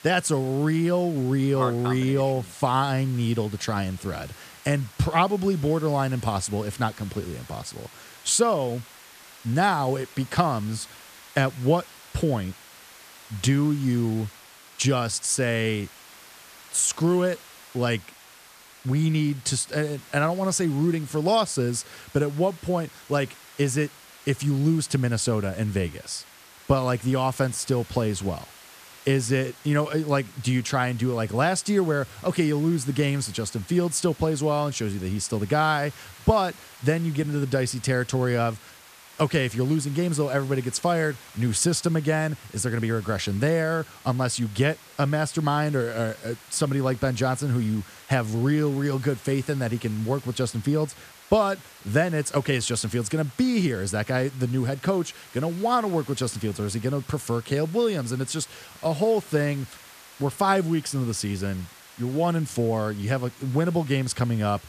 that's a real, real, real fine needle to try and thread and probably borderline impossible, if not completely impossible. So now it becomes at what point do you just say, Screw it. Like, we need to, st- and I don't want to say rooting for losses, but at what point, like, is it if you lose to Minnesota and Vegas, but like the offense still plays well? Is it, you know, like, do you try and do it like last year where, okay, you lose the games, that Justin Fields still plays well and shows you that he's still the guy, but then you get into the dicey territory of, Okay, if you're losing games, though everybody gets fired. New system again. Is there going to be a regression there? Unless you get a mastermind or, or uh, somebody like Ben Johnson, who you have real, real good faith in that he can work with Justin Fields. But then it's okay. Is Justin Fields going to be here? Is that guy the new head coach going to want to work with Justin Fields, or is he going to prefer Caleb Williams? And it's just a whole thing. We're five weeks into the season you're one and four you have a winnable games coming up